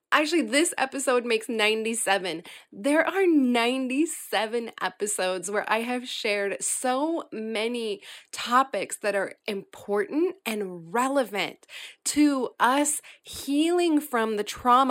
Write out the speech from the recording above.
Actually, this episode makes 97. There are 97 episodes where I have shared so many topics that are important and relevant to us healing from the